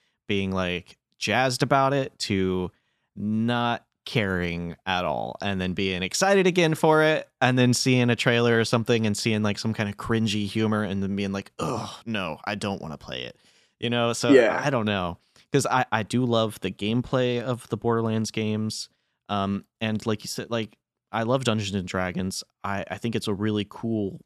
being like jazzed about it to not caring at all, and then being excited again for it, and then seeing a trailer or something, and seeing like some kind of cringy humor, and then being like, oh no, I don't want to play it, you know? So, yeah. I don't know because I, I do love the gameplay of the Borderlands games. Um, and like you said, like I love Dungeons and Dragons, I, I think it's a really cool